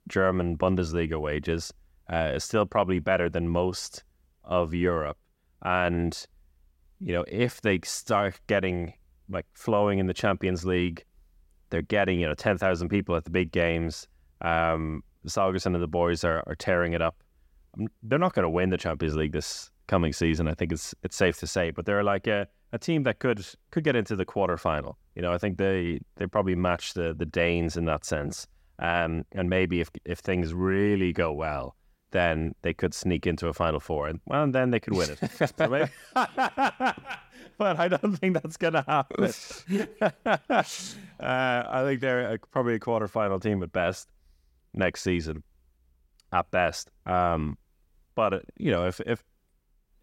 German Bundesliga wages. Uh, it's still probably better than most, of Europe, and you know if they start getting like flowing in the Champions League, they're getting you know ten thousand people at the big games, um Salgerson and the boys are, are tearing it up. they're not going to win the Champions League this coming season, I think it's it's safe to say, but they're like a a team that could could get into the quarterfinal you know I think they they probably match the the Danes in that sense and um, and maybe if if things really go well then they could sneak into a final four and, well, and then they could win it so maybe- but i don't think that's going to happen uh, i think they're a, probably a quarter final team at best next season at best um, but you know if if